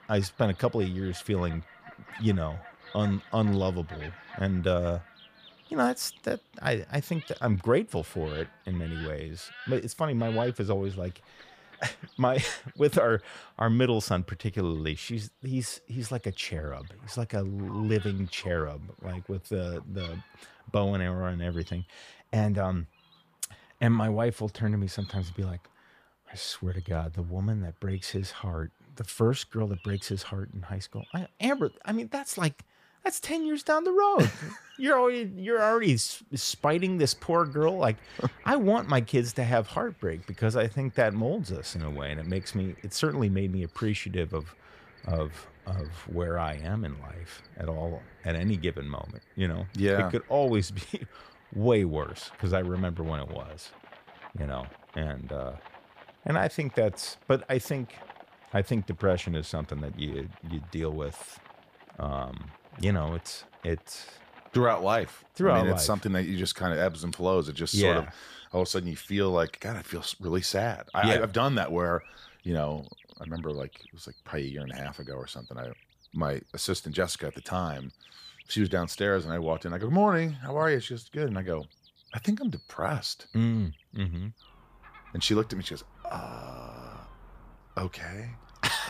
i spent a couple of years feeling you know un unlovable and uh You know, that's that I I think that I'm grateful for it in many ways. But it's funny, my wife is always like my with our our middle son particularly, she's he's he's like a cherub. He's like a living cherub, like with the the bow and arrow and everything. And um and my wife will turn to me sometimes and be like, I swear to God, the woman that breaks his heart, the first girl that breaks his heart in high school. I Amber, I mean, that's like that's 10 years down the road. You're already you're already spiting this poor girl like I want my kids to have heartbreak because I think that molds us in a way and it makes me it certainly made me appreciative of of of where I am in life at all at any given moment, you know. Yeah. It could always be way worse cuz I remember when it was, you know, and uh and I think that's but I think I think depression is something that you you deal with um you know, it's it's throughout life. Throughout, I mean, it's life. something that you just kind of ebbs and flows. It just yeah. sort of all of a sudden you feel like God. I feel really sad. I, yeah. I've done that where, you know, I remember like it was like probably a year and a half ago or something. I my assistant Jessica at the time, she was downstairs and I walked in. I go, "Good morning. How are you?" She goes, "Good." And I go, "I think I'm depressed." Mm-hmm. And she looked at me. She goes, uh, okay.